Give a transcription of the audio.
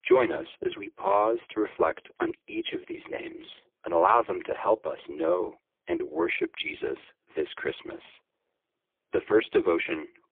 join us as we pause to reflect on each of these names and allow them to help us know and worship Jesus this Christmas. The first devotion